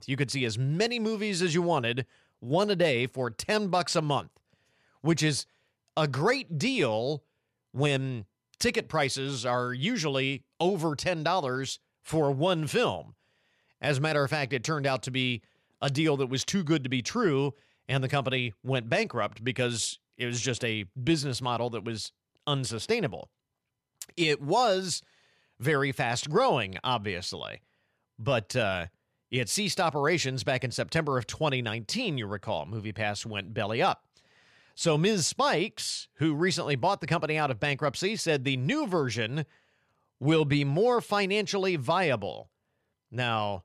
You could see as many movies as you wanted, one a day for ten bucks a month, which is a great deal when ticket prices are usually over ten dollars for one film. As a matter of fact, it turned out to be a deal that was too good to be true, and the company went bankrupt because it was just a business model that was unsustainable. It was very fast growing, obviously, but uh, it ceased operations back in September of 2019, you recall. MoviePass went belly up. So Ms. Spikes, who recently bought the company out of bankruptcy, said the new version will be more financially viable. Now,